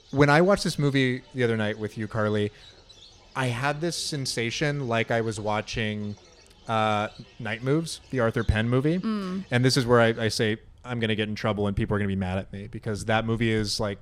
When I watched this movie the other night with you, Carly, I had this sensation like I was watching uh, Night Moves, the Arthur Penn movie. Mm. And this is where I, I say, I'm going to get in trouble and people are going to be mad at me because that movie is